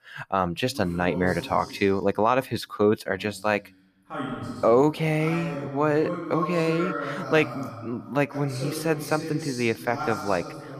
Um, just a nightmare to talk to. Like a lot of his quotes are just like, Okay, what okay, like like when he said something to the effect of like